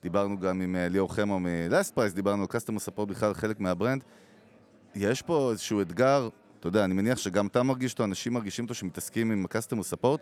דיברנו גם עם ליאור חמו מלסט פייס, דיברנו על customer support בכלל חלק מהברנד. יש פה איזשהו אתגר, אתה יודע, אני מניח שגם אתה מרגיש אותו, אנשים מרגישים אותו שמתעסקים עם customer support.